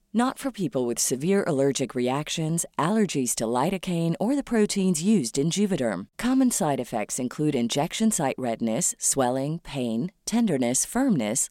Not for people with severe allergic reactions, allergies to lidocaine, or the proteins used in juvederm. Common side effects include injection site redness, swelling, pain, tenderness, firmness,